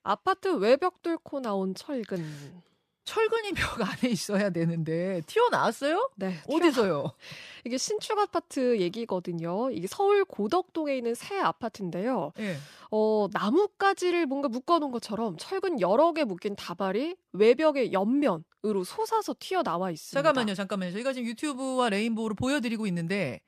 아파트 외벽 뚫고 나온 철근 철근이 벽 안에 있어야 되는데, 튀어나왔어요? 네. 튀어나와. 어디서요? 이게 신축 아파트 얘기거든요. 이게 서울 고덕동에 있는 새 아파트인데요. 네. 어, 나뭇가지를 뭔가 묶어놓은 것처럼 철근 여러 개 묶인 다발이 외벽의 옆면으로 솟아서 튀어나와 있어요. 잠깐만요, 잠깐만요. 저희가 지금 유튜브와 레인보우를 보여드리고 있는데,